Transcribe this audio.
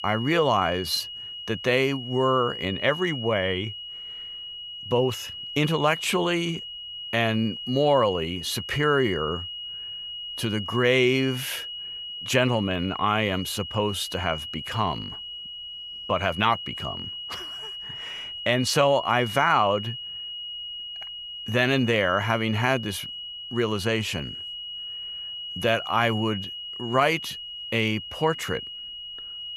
I realized that they were in every way, both intellectually and morally, superior to the grave gentleman I am supposed to have become, but have not become. and so I vowed then and there, having had this realization. That I would write a portrait